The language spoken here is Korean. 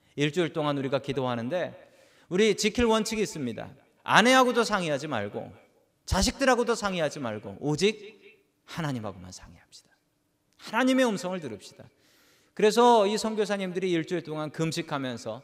일주일 동안 우리가 기도하는데 우리 지킬 원칙이 있습니다. 아내하고도 상의하지 말고 자식들하고도 상의하지 말고 오직 하나님하고만 상의합시다. 하나님의 음성을 들읍시다. 그래서 이 성교사님들이 일주일 동안 금식하면서